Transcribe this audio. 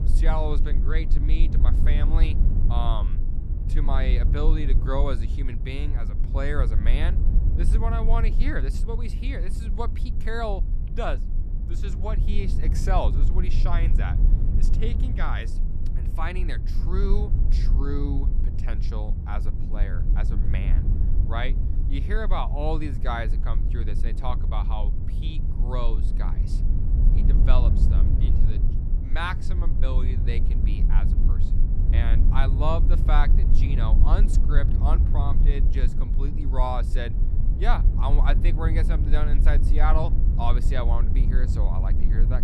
Seattle has been great to me, to my family, um, to my ability to grow as a human being, as a player, as a man. This is what I want to hear. This is what we hear. This is what Pete Carroll does. This is what he excels. This is what he shines at. Is taking guys and finding their true, true potential as a player, as a man, right? You hear about all these guys that come through this and they talk about how Pete grows, guys. He develops them into the maximum ability they can be as a person. And I love the fact that Gino, unscripted, unprompted, just completely raw, said, Yeah, I think we're going to get something done inside Seattle. Obviously, I want him to be here, so I like to hear that